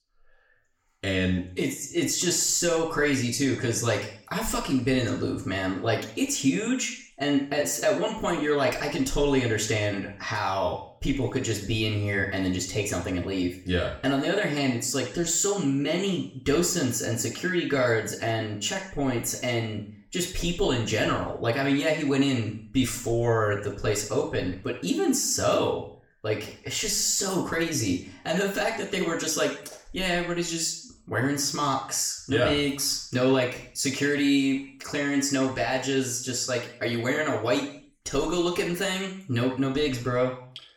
And it's it's just so crazy too, because like I've fucking been in the Louvre man. Like it's huge. and at, at one point, you're like, I can totally understand how people could just be in here and then just take something and leave. Yeah. and on the other hand, it's like there's so many docents and security guards and checkpoints and just people in general. like I mean, yeah, he went in before the place opened. but even so, like, it's just so crazy. And the fact that they were just like, Yeah, everybody's just wearing smocks. No yeah. bigs. No like security clearance. No badges. Just like, are you wearing a white toga looking thing? Nope, no bigs, bro.